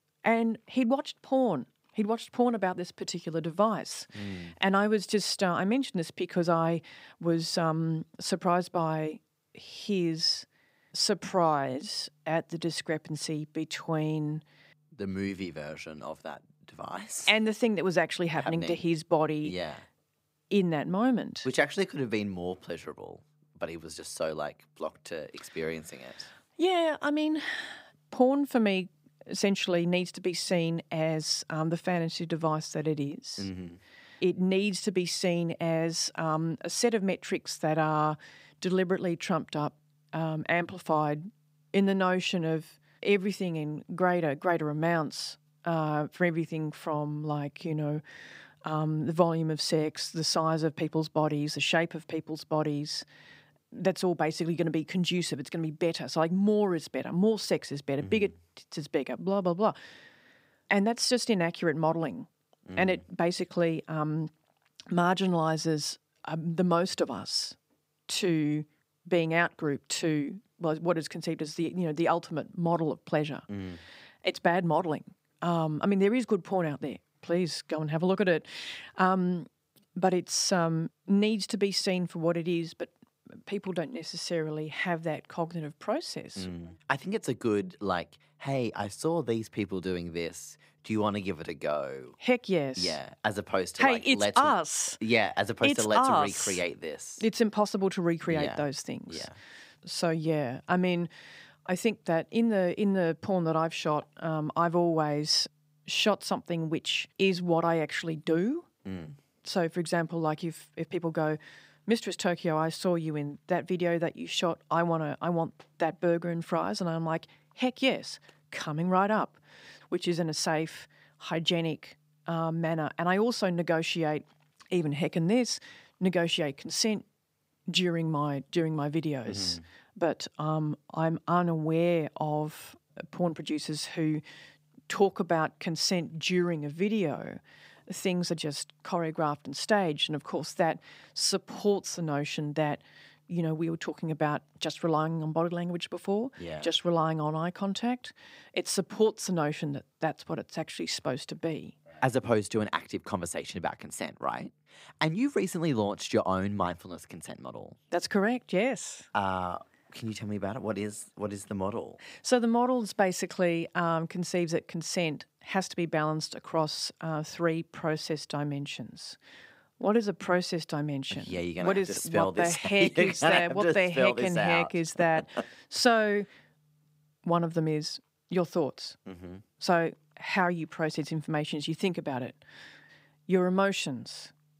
And he'd watched porn, he'd watched porn about this particular device. Mm. And I was just, uh, I mentioned this because I was um, surprised by his. Surprise at the discrepancy between the movie version of that device and the thing that was actually happening, happening. to his body yeah. in that moment. Which actually could have been more pleasurable, but he was just so like blocked to experiencing it. Yeah, I mean, porn for me essentially needs to be seen as um, the fantasy device that it is, mm-hmm. it needs to be seen as um, a set of metrics that are deliberately trumped up. Um Amplified in the notion of everything in greater greater amounts uh, for everything from like you know um the volume of sex, the size of people's bodies, the shape of people's bodies, that's all basically going to be conducive. it's going to be better. so like more is better, more sex is better, mm-hmm. bigger tits is bigger, blah, blah blah. And that's just inaccurate modeling, mm. and it basically um marginalizes um, the most of us to Being outgrouped to what is conceived as the you know the ultimate model of pleasure, Mm. it's bad modeling. Um, I mean, there is good porn out there. Please go and have a look at it, Um, but it's um, needs to be seen for what it is. But. People don't necessarily have that cognitive process. Mm. I think it's a good like, hey, I saw these people doing this. Do you want to give it a go? Heck yes. Yeah. As opposed to hey, it's us. Yeah. As opposed to let's recreate this. It's impossible to recreate those things. Yeah. So yeah, I mean, I think that in the in the porn that I've shot, um, I've always shot something which is what I actually do. Mm. So for example, like if if people go. Mistress Tokyo, I saw you in that video that you shot. I wanna, I want that burger and fries, and I'm like, heck yes, coming right up, which is in a safe, hygienic uh, manner. And I also negotiate, even heck in this, negotiate consent during my during my videos. Mm-hmm. But um, I'm unaware of porn producers who talk about consent during a video. Things are just choreographed and staged. And, of course, that supports the notion that, you know, we were talking about just relying on body language before, yeah. just relying on eye contact. It supports the notion that that's what it's actually supposed to be. As opposed to an active conversation about consent, right? And you've recently launched your own mindfulness consent model. That's correct, yes. Uh, can you tell me about it? What is what is the model? So the model is basically um, conceives that consent – has to be balanced across uh, three process dimensions. What is a process dimension? Yeah, you're going to, to the spell heck, this out. heck is that? What the heck and heck is that? So, one of them is your thoughts. Mm-hmm. So, how you process information as you think about it, your emotions.